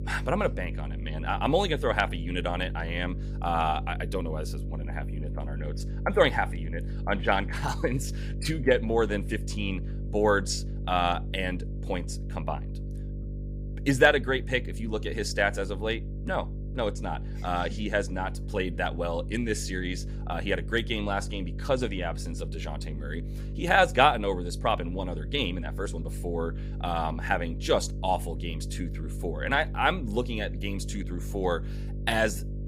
but i'm going to bank on him man i'm only going to throw half a unit on it i am uh, i don't know why this says one and a half units on our notes i'm throwing half a unit on john collins to get more than 15 boards uh, and points combined is that a great pick if you look at his stats as of late no no, it's not. Uh, he has not played that well in this series. Uh, he had a great game last game because of the absence of Dejounte Murray. He has gotten over this prop in one other game, in that first one before um, having just awful games two through four. And I, I'm looking at games two through four as